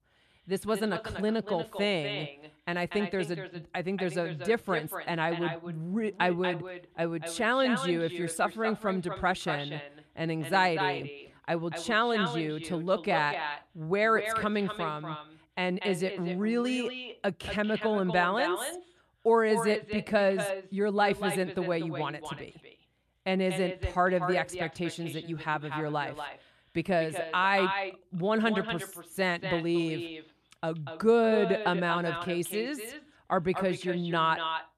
This wasn't a clinical thing. And I think there's a I think there's a difference. And I would re- I would I would challenge you if you're suffering from depression. And anxiety, I will challenge you to look at where it's coming from. And is it really a chemical imbalance? Or is it because your life isn't the way you want it to be and isn't part of the expectations that you have of your life? Because I 100% believe a good amount of cases are because you're not